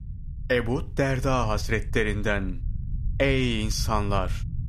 Ebu Derda Hazretlerinden Ey insanlar!